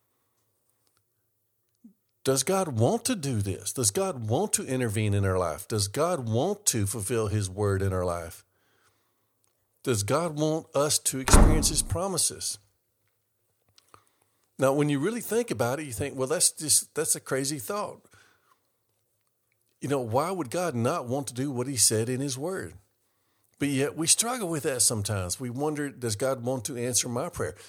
does God want to do this does God want to intervene in our life does God want to fulfill his word in our life does God want us to experience his promises now when you really think about it you think well that's just that's a crazy thought you know why would God not want to do what he said in his word but yet we struggle with that sometimes we wonder does god want to answer my prayer